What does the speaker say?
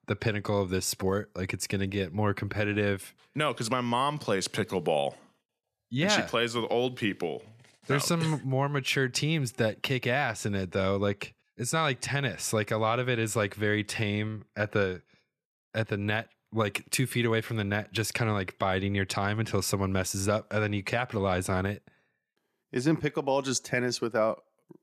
the pinnacle of this sport. Like, it's going to get more competitive. No, because my mom plays pickleball. Yeah, and she plays with old people. Out. There's some more mature teams that kick ass in it though. Like it's not like tennis. Like a lot of it is like very tame at the at the net, like two feet away from the net, just kinda like biding your time until someone messes up and then you capitalize on it. Isn't pickleball just tennis without